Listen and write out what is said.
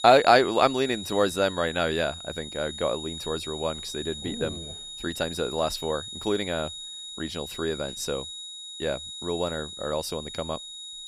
I—I'm I, leaning towards them right now. Yeah, I think i got a to lean towards rule One because they did beat Ooh. them three times at the last four, including a Regional Three event. So. Yeah, rule one are, are also on the come up.